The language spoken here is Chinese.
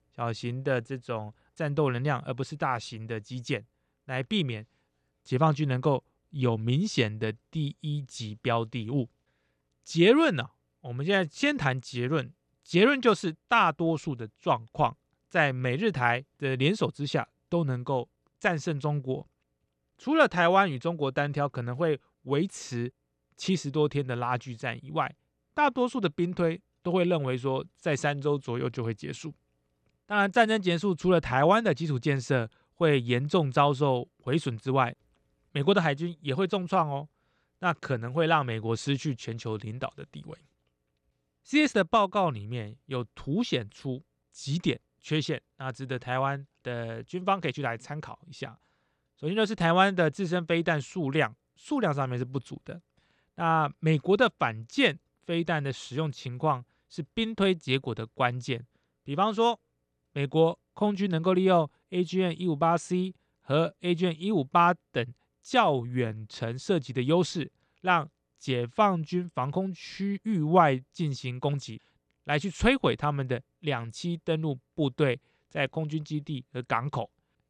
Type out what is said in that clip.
、小型的这种战斗能量，而不是大型的基建，来避免解放军能够。有明显的第一级标的物。结论呢、啊？我们现在先谈结论。结论就是，大多数的状况，在美日台的联手之下，都能够战胜中国。除了台湾与中国单挑可能会维持七十多天的拉锯战以外，大多数的兵推都会认为说，在三周左右就会结束。当然，战争结束，除了台湾的基础建设会严重遭受毁损之外，美国的海军也会重创哦，那可能会让美国失去全球领导的地位。CS 的报告里面有凸显出几点缺陷，那值得台湾的军方可以去来参考一下。首先就是台湾的自身飞弹数量数量上面是不足的。那美国的反舰飞弹的使用情况是兵推结果的关键。比方说，美国空军能够利用 A G M 一五八 C 和 A G M 一五八等。较远程射击的优势，让解放军防空区域外进行攻击，来去摧毁他们的两栖登陆部队在空军基地和港口